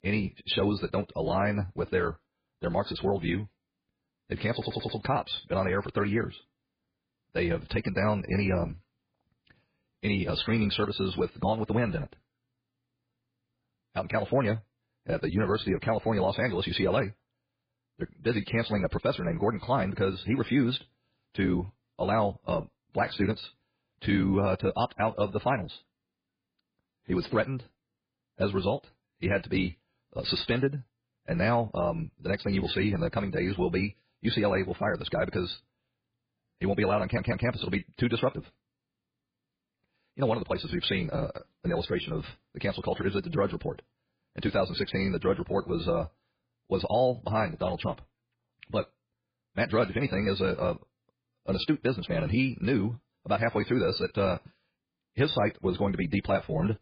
any shows that don't align with their their Marxist worldview. They've canceled cops, been on the air for thirty years. They have taken down any um, any uh, streaming services with "Gone with the Wind" in it. Out in California, at the University of California, Los Angeles (UCLA), they're busy canceling a professor named Gordon Klein because he refused to allow um, black students to uh, to opt out of the finals. He was threatened. As a result, he had to be uh, suspended, and now. um, the next thing you will see in the coming days will be UCLA will fire this guy because he won't be allowed on campus. It'll be too disruptive. You know, one of the places you've seen uh, an illustration of the cancel culture is at the Drudge Report. In 2016, the Drudge Report was uh, was all behind Donald Trump, but Matt Drudge, if anything, is a, a an astute businessman, and he knew about halfway through this that uh, his site was going to be deplatformed,